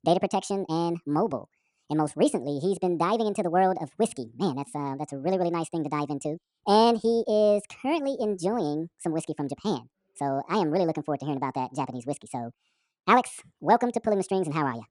data protection, and mobile. And most recently, he's been diving into the world of whiskey. Man, that's, uh, that's a really, really nice thing to dive into. And he is currently enjoying some whiskey from Japan. So I am really looking forward to hearing about that Japanese whiskey. So, Alex, welcome to Pulling the Strings and how are you?